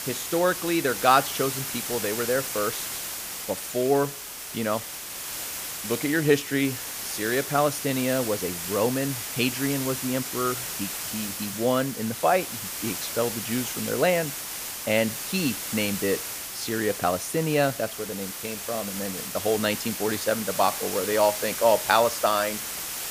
historically they're God's chosen people. They were there first before, you know. Look at your history. Syria-Palestinia was a Roman. Hadrian was the emperor. He he, he won in the fight. He, he expelled the Jews from their land, and he named it Syria-Palestinia. That's where the name came from. And then the whole 1947 debacle, where they all think, "Oh, Palestine?